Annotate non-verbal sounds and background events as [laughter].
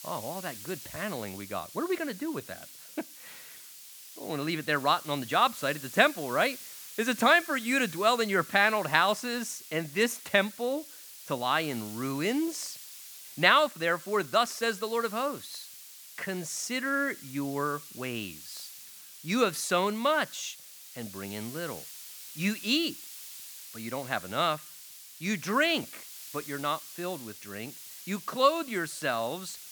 Oh, all that good paneling we got. What are we going to do with that? [laughs] Don't want to leave it there rotten on the job site at the temple, right? Is it time for you to dwell in your paneled houses and this temple to lie in ruins? Now, if therefore, thus says the Lord of hosts Consider your ways. You have sown much. And bring in little. You eat, but you don't have enough. You drink, but you're not filled with drink. You clothe yourselves,